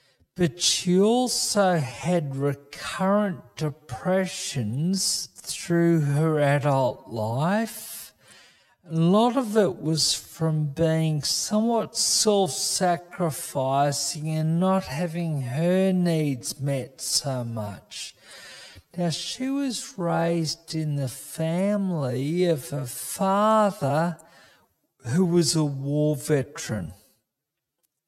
but she also had recurrent depressions through her adult life. And a lot of it was from being somewhat self sacrificing and not having her needs met so much. Now, she was raised in the family of a father. Who was a war veteran.